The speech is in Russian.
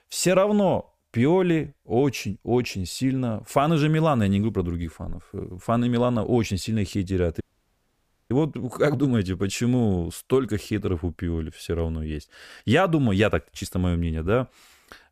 Все равно. Пиоли очень-очень сильно... Фаны же Милана, я не говорю про других фанов. Фаны Милана очень сильно хейтерят. И вот как думаете, почему столько хейтеров у Пиоли все равно есть? Я думаю, я так, чисто мое мнение, да?